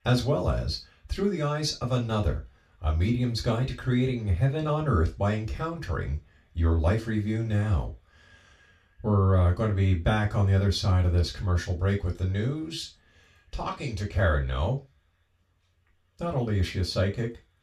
as well as through the eyes of another, a medium's guide to creating heaven on earth by encountering your life review now. We're uh, going to be back on the other side of this commercial break with the news, talking to Karen Noe. Not only is she a psychic,